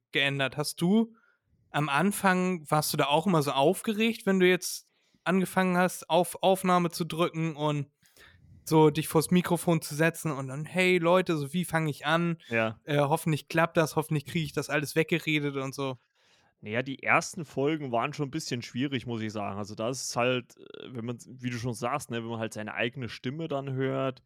geändert. Hast du am Anfang, warst du da auch immer so aufgeregt, wenn du jetzt angefangen hast, auf Aufnahme zu drücken und so dich vors Mikrofon zu setzen und dann, hey Leute, so wie fange ich an? Ja. Äh, hoffentlich klappt das, hoffentlich kriege ich das alles weggeredet und so. Naja, die ersten Folgen waren schon ein bisschen schwierig, muss ich sagen. Also das ist halt, wenn man, wie du schon sagst, ne, wenn man halt seine eigene Stimme dann hört